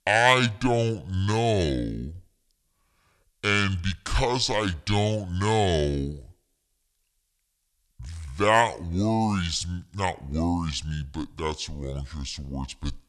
I don't know. And because I don't know, that worries me, not worries me, but that's the wrong choice of words, but